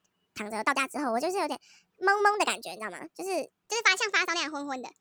躺着到家之后，我就是有点懵懵的感觉，你知道吗？就是就是发像发烧那样昏昏的